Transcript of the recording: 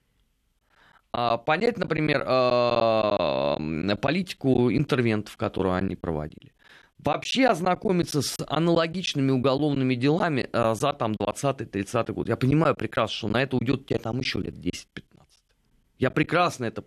Понять, например, политику интервентов, которую они проводили. Вообще ознакомиться с аналогичными уголовными делами за 20 30 й год. Я понимаю прекрасно, что на это уйдет, у тебя там еще лет 10-15. Я прекрасно это